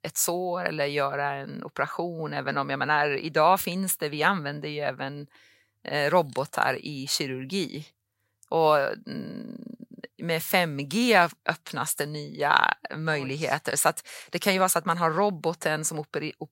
ett sår eller göra en operation. även om, jag menar idag finns det... Vi använder ju även robotar i kirurgi. Och med 5G öppnas det nya möjligheter. så att, Det kan ju vara så att man har roboten som